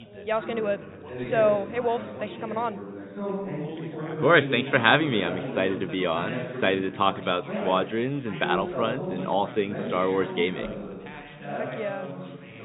yeah, gonna do it so hey wolf thanks for coming on of course thanks for having me i'm excited to be on excited to talk about squadrons and battlefront and all things star wars gaming heck yeah